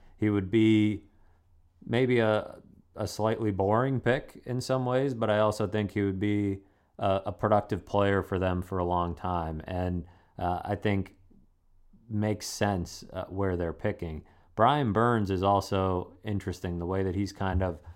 he would be maybe a a slightly boring pick in some ways, but I also think he would be a, a productive player for them for a long time, and uh, I think makes sense uh, where they're picking. Brian Burns is also interesting the way that he's kind of